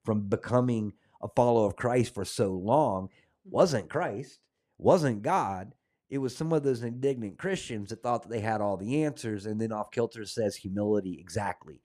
from becoming a follower of Christ for so long wasn't Christ, wasn't God. It was some of those indignant Christians that thought that they had all the answers. And then off kilter says, Humility, exactly.